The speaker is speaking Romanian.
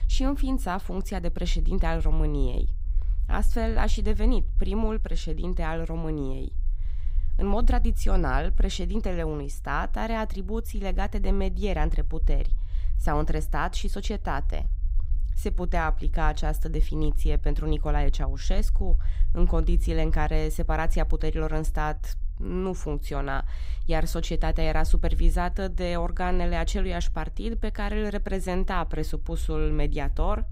și înființa funcția de președinte al României. Astfel a și devenit primul președinte al României. În mod tradițional, președintele unui stat are atribuții legate de medierea între puteri sau între stat și societate. Se putea aplica această definiție pentru Nicolae Ceaușescu în condițiile în care separația puterilor în stat nu funcționa, iar societatea era supervizată de organele aceluiași partid pe care îl reprezenta presupusul mediator?